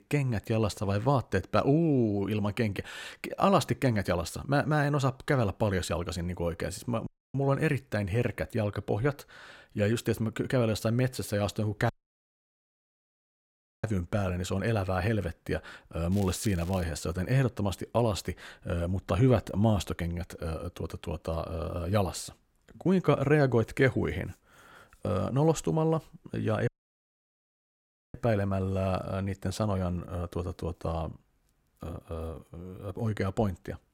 kengät jalassa vai vaatteet pää? Uu, ilman kenkiä. Alasti kengät jalassa. Mä, mä en osaa kävellä paljon, jos jalkaisin niin oikein. Siis mulla on erittäin herkät jalkapohjat. Ja just tietysti, että mä kävelen jossain metsässä ja astun kävyn päälle, niin se on elävää helvettiä mulle siinä vaiheessa. Joten ehdottomasti alasti, mutta hyvät maastokengät jalassa. Kuinka reagoit kehuihin? nolostumalla ja epäilemällä niiden sanojan tuota, tuota oikeaa pointtia.